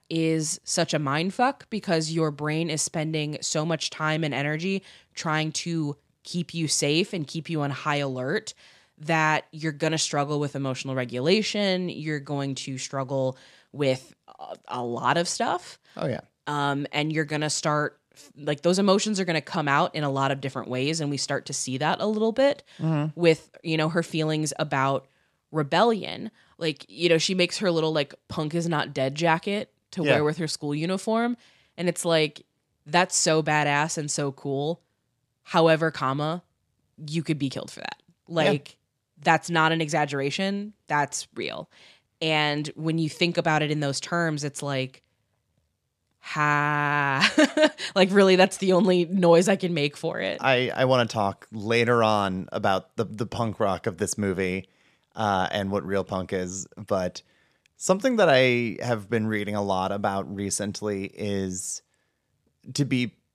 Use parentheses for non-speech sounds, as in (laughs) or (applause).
is such a mind fuck because your brain is spending so much time and energy trying to keep you safe and keep you on high alert that you're gonna struggle with emotional regulation you're going to struggle with a lot of stuff oh yeah um, and you're gonna start like those emotions are gonna come out in a lot of different ways and we start to see that a little bit mm-hmm. with you know her feelings about, rebellion, like you know, she makes her little like punk is not dead jacket to yeah. wear with her school uniform. And it's like that's so badass and so cool. However, comma, you could be killed for that. Like yeah. that's not an exaggeration. That's real. And when you think about it in those terms, it's like, ha (laughs) like really that's the only noise I can make for it. I, I want to talk later on about the, the punk rock of this movie. Uh, and what real punk is. But something that I have been reading a lot about recently is to be